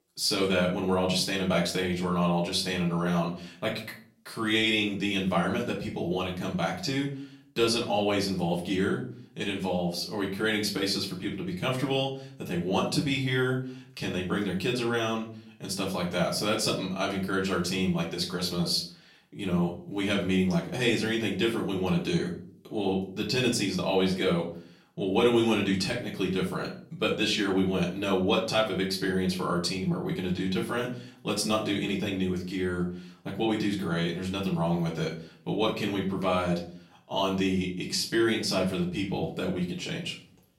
so that when we're all just standing backstage we're not all just standing around like c- creating the environment that people want to come back to doesn't always involve gear it involves, are we creating spaces for people to be comfortable that they want to be here? Can they bring their kids around and stuff like that? So that's something I've encouraged our team like this Christmas. You know, we have a meeting like, hey, is there anything different we want to do? Well, the tendency is to always go, well, what do we want to do technically different? But this year we went, no, what type of experience for our team are we going to do different? Let's not do anything new with gear. Like what we do is great and there's nothing wrong with it, but what can we provide? On the experience side, for the people that we can change,